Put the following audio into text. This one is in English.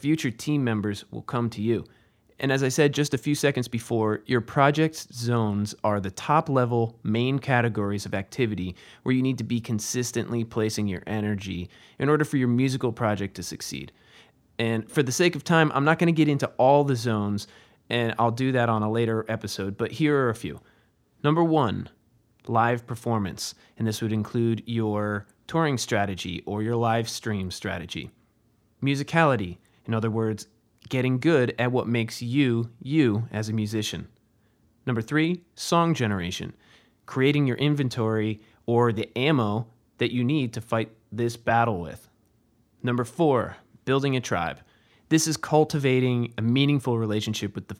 future team members will come to you. And as I said just a few seconds before, your project zones are the top level main categories of activity where you need to be consistently placing your energy in order for your musical project to succeed. And for the sake of time, I'm not gonna get into all the zones, and I'll do that on a later episode, but here are a few. Number one, live performance, and this would include your touring strategy or your live stream strategy. Musicality, in other words, Getting good at what makes you, you as a musician. Number three, song generation, creating your inventory or the ammo that you need to fight this battle with. Number four, building a tribe. This is cultivating a meaningful relationship with the